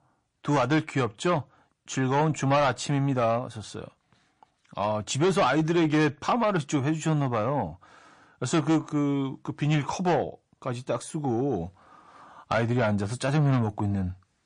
두 아들 귀엽죠. 즐거운 주말 아침입니다. 하셨어요 아, 집에서 아이들에게 파마를 좀 해주셨나 봐요. 그래서 그, 그, 그 비닐 커버까지 딱 쓰고 아이들이 앉아서 짜장면을 먹고 있는,